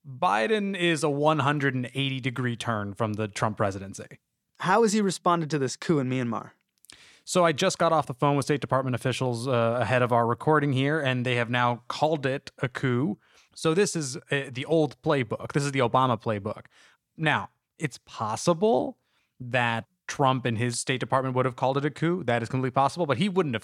Biden is a 180 degree turn from the Trump presidency. How has he responded to this coup in Myanmar? So I just got off the phone with State Department officials uh, ahead of our recording here, and they have now called it a coup. So this is uh, the old playbook. This is the Obama playbook. Now, it's possible that Trump and his State Department would have called it a coup. That is completely possible, but he wouldn't